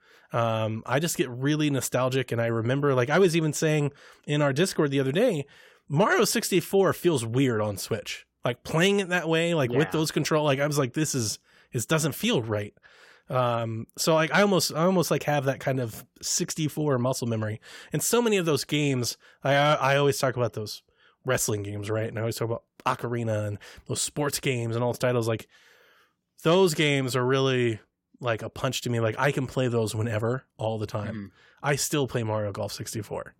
um, i just get really nostalgic and i remember like i was even saying in our discord the other day mario 64 feels weird on switch like playing it that way like yeah. with those control, like i was like this is it doesn't feel right um, so like, i almost i almost like have that kind of 64 muscle memory and so many of those games i i always talk about those wrestling games right and i always talk about Ocarina and those sports games and all those titles like those games are really like a punch to me. Like I can play those whenever, all the time. Mm-hmm. I still play Mario Golf '64.